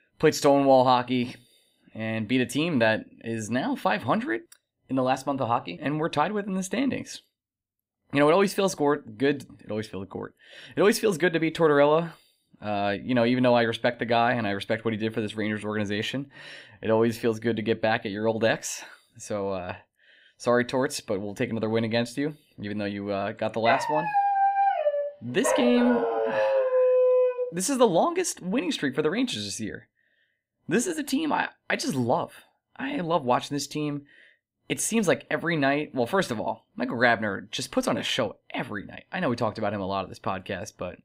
played Stonewall hockey, and beat a team that is now five hundred in the last month of hockey, and we're tied with in the standings. You know, it always feels court good. It always feels court. It always feels good to beat Tortorella. Uh, you know, even though I respect the guy and I respect what he did for this Rangers organization, it always feels good to get back at your old ex. So, uh, sorry, Torts, but we'll take another win against you. Even though you uh, got the last one. This game, this is the longest winning streak for the Rangers this year. This is a team I, I just love. I love watching this team. It seems like every night well, first of all, Michael Rabner just puts on a show every night. I know we talked about him a lot on this podcast, but